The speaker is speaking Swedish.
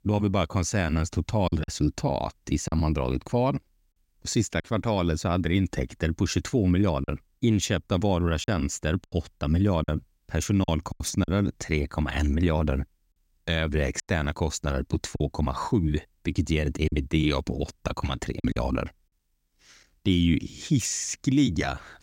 Då har vi bara koncernens totalresultat i sammandraget kvar. Sista kvartalet så hade intäkter på 22 miljarder, inköpta varor och tjänster på 8 miljarder, personalkostnader 3,1 miljarder, övriga externa kostnader på 2,7 vilket ger ett ebitda på 8,3 miljarder. Det är ju hiskliga